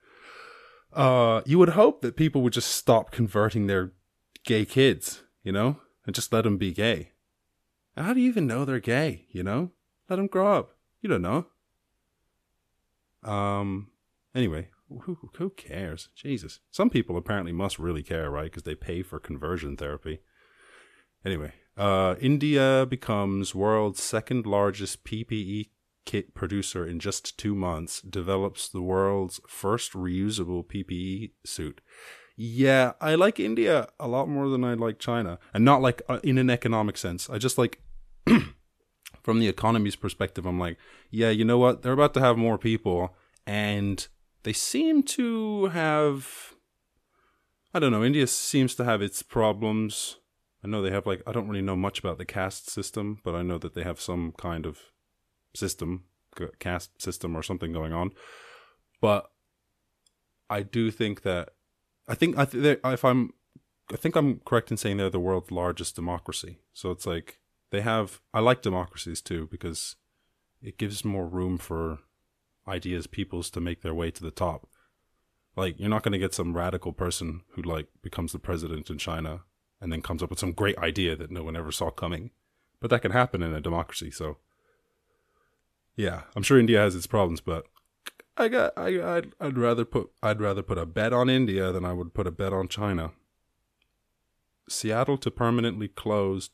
Uh, you would hope that people would just stop converting their gay kids, you know, and just let them be gay. how do you even know they're gay? You know, let them grow up. You don't know um anyway who, who cares jesus some people apparently must really care right because they pay for conversion therapy anyway uh india becomes world's second largest ppe kit producer in just two months develops the world's first reusable ppe suit yeah i like india a lot more than i like china and not like uh, in an economic sense i just like From the economy's perspective I'm like yeah you know what they're about to have more people and they seem to have i don't know India seems to have its problems I know they have like I don't really know much about the caste system but I know that they have some kind of system caste system or something going on but I do think that I think i th- if i'm i think I'm correct in saying they're the world's largest democracy so it's like they have i like democracies too because it gives more room for ideas people's to make their way to the top like you're not going to get some radical person who like becomes the president in china and then comes up with some great idea that no one ever saw coming but that can happen in a democracy so yeah i'm sure india has its problems but i got I, I'd, I'd rather put i'd rather put a bet on india than i would put a bet on china Seattle to permanently close